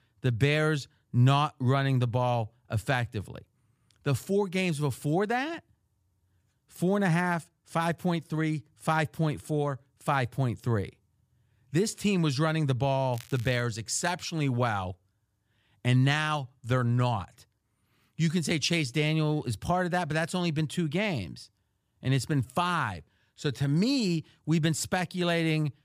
the Bears not running the ball effectively. The four games before that, four and a half, 5.3, 5.4, 5.3. This team was running the ball the Bears exceptionally well and now they're not. You can say Chase Daniel is part of that, but that's only been 2 games and it's been 5. So to me, we've been speculating